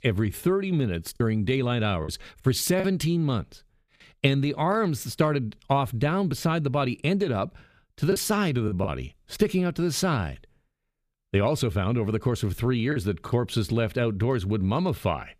every 30 minutes during daylight hours for 17 months. And the arms that started off down beside the body ended up to the side of the body, sticking out to the side. They also found over the course of 3 years that corpses left outdoors would mummify.